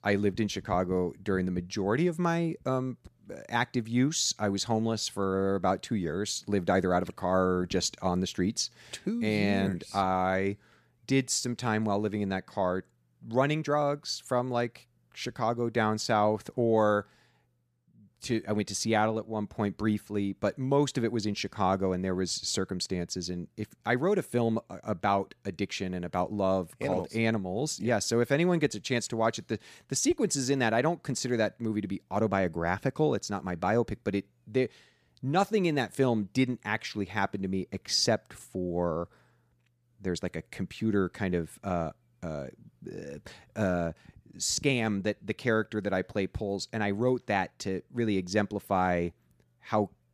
I lived in Chicago during the majority of my. Um, Active use. I was homeless for about two years, lived either out of a car or just on the streets. Two And years. I did some time while living in that car, running drugs from like Chicago down south or. To, I went to Seattle at one point briefly, but most of it was in Chicago, and there was circumstances. And if I wrote a film about addiction and about love Animals. called Animals, yeah. yeah. So if anyone gets a chance to watch it, the the sequences in that I don't consider that movie to be autobiographical. It's not my biopic, but it there nothing in that film didn't actually happen to me except for there's like a computer kind of. Uh, uh, uh, scam that the character that I play pulls. And I wrote that to really exemplify how